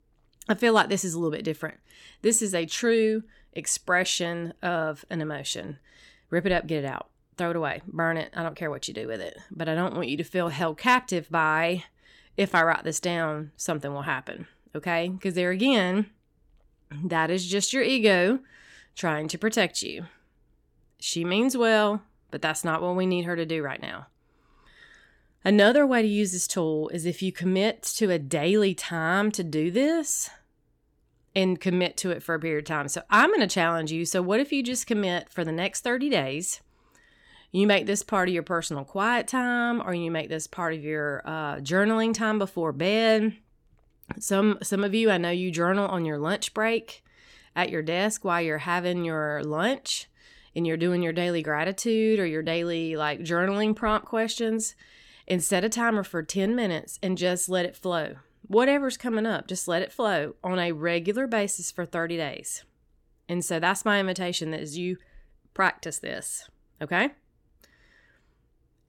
I feel like this is a little bit different. This is a true expression of an emotion. Rip it up, get it out, throw it away, burn it. I don't care what you do with it, but I don't want you to feel held captive by if I write this down, something will happen. Okay. Cause there again, that is just your ego trying to protect you. She means well, but that's not what we need her to do right now another way to use this tool is if you commit to a daily time to do this and commit to it for a period of time so i'm going to challenge you so what if you just commit for the next 30 days you make this part of your personal quiet time or you make this part of your uh, journaling time before bed some, some of you i know you journal on your lunch break at your desk while you're having your lunch and you're doing your daily gratitude or your daily like journaling prompt questions and set a timer for 10 minutes and just let it flow. Whatever's coming up, just let it flow on a regular basis for 30 days. And so that's my invitation that is you practice this, okay?